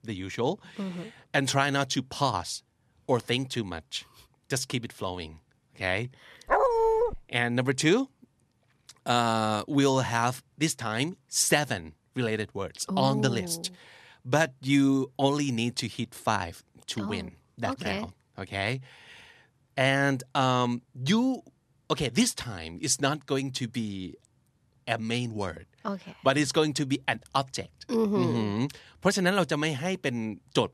the usual and try not to pause or think too much just keep it flowing okay and number two uh, we'll have this time seven related words oh. on the list but you only need to hit five to oh. win that round okay, count. okay? and um, you okay this time it's not going to be a main word okay but it's going to be an object เพราะฉะนั้นเราจะไม่ให้เป็นโจท